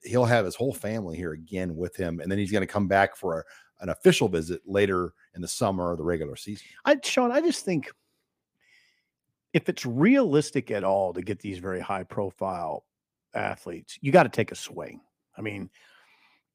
he'll have his whole family here again with him. And then he's going to come back for a, an official visit later in the summer or the regular season. I, Sean, I just think if it's realistic at all to get these very high profile. Athletes, you got to take a swing. I mean,